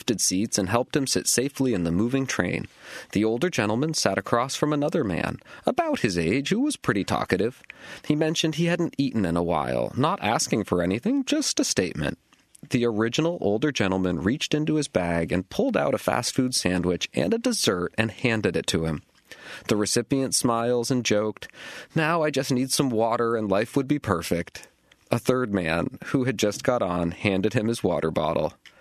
seats and helped him sit safely in the moving train. The older gentleman sat across from another man, about his age, who was pretty talkative. He mentioned he hadn't eaten in a while, not asking for anything, just a statement. The original older gentleman reached into his bag and pulled out a fast-food sandwich and a dessert, and handed it to him. The recipient smiles and joked, "Now I just need some water, and life would be perfect." A third man who had just got on handed him his water bottle.